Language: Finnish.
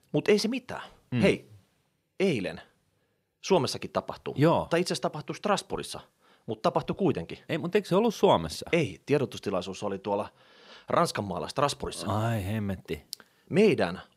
Mutta ei se mitään. Mm. Hei, eilen, Suomessakin tapahtuu. Joo. Tai itse asiassa tapahtui Strasbourgissa, mutta tapahtui kuitenkin. Ei, mutta eikö se ollut Suomessa? Ei, tiedotustilaisuus oli tuolla Ranskan Strasbourgissa. Ai, hemmetti. Meidän